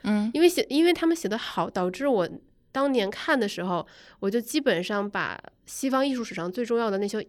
。嗯，因为写，因为他们写的好，导致我。当年看的时候，我就基本上把西方艺术史上最重要的那些